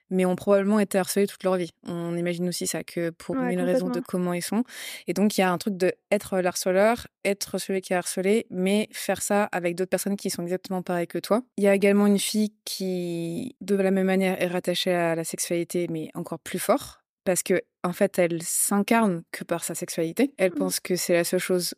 mais ont probablement été harcelés toute leur vie. On imagine aussi ça que pour une ouais, raison de comment ils sont. Et donc, il y a un truc de être l'harceleur, être celui qui est harcelé, mais faire ça avec d'autres personnes qui sont exactement pareilles que toi. Il y a également une fille qui, de la même manière, est rattachée à la sexualité mais encore plus fort. Parce que en fait, elle s'incarne que par sa sexualité. Elle mmh. pense que c'est la seule chose